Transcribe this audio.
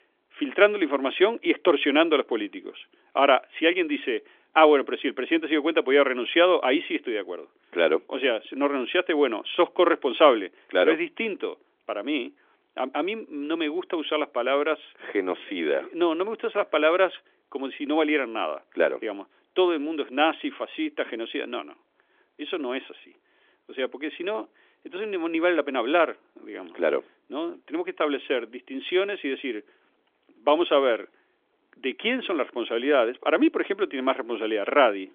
filtrando la información y extorsionando a los políticos. Ahora, si alguien dice, ah, bueno, pero si el presidente se dio cuenta, podía haber renunciado, ahí sí estoy de acuerdo. Claro. O sea, si no renunciaste, bueno, sos corresponsable. Claro. Pero es distinto para mí. A, a mí no me gusta usar las palabras. Genocida. No, no me gusta usar las palabras como si no valieran nada. Claro. Digamos. Todo el mundo es nazi, fascista, genocida. No, no, eso no es así. O sea, porque si no, entonces ni, ni vale la pena hablar, digamos. Claro. ¿no? no, tenemos que establecer distinciones y decir, vamos a ver de quién son las responsabilidades. Para mí, por ejemplo, tiene más responsabilidad Radi,